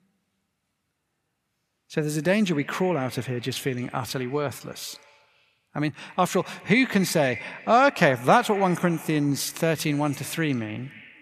So, there's a danger we crawl out of here just feeling utterly worthless. I mean, after all, who can say, okay, if that's what 1 Corinthians 13, 1 to 3 mean,